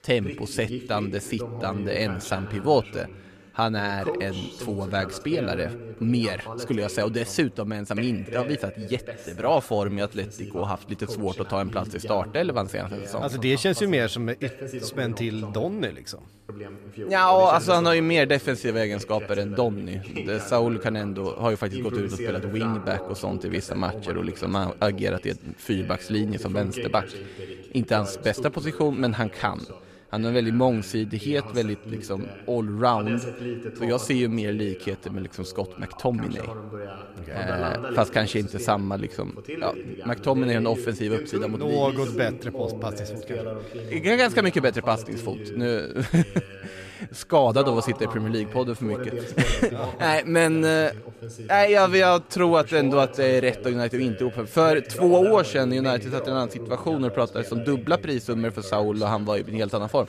temposättande, sittande, ensam pivote. Han är en tvåvägsspelare, mer, skulle jag säga. Och dessutom som inte har visat jättebra form i Atlético och haft lite svårt att ta en plats i startelvan senaste säsongen. Alltså det känns ju mer som en, yt- som en till Donny liksom. Ja, alltså han har ju mer defensiva egenskaper än Donny. Saul kan ändå, har ju faktiskt gått ut och spelat wingback och sånt i vissa matcher och liksom agerat i en fyrbackslinje som vänsterback. Inte hans bästa position, men han kan. Han har en väldigt mångsidighet, väldigt liksom allround, så jag ser ju mer likheter med liksom Scott McTominay. Okay. Eh, fast kanske inte samma liksom, ja, McTominay har en offensiv uppsida mot Leeds. Något links. bättre passningsfot kanske? Ganska mycket bättre passningsfot, nu skadad av att sitta i Premier League-podden för mycket. Nej, men eh, Nej, ja, jag tror ändå att det är rätt att United inte open. För två år sedan, när United satt i en annan situation och pratade om dubbla prisummer för Saul, och han var i en helt annan form.